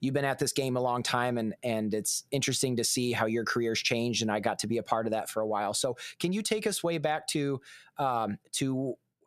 you've been at this game a long time and and it's interesting to see how your career's changed and I got to be a part of that for a while. So can you take us way back to um, to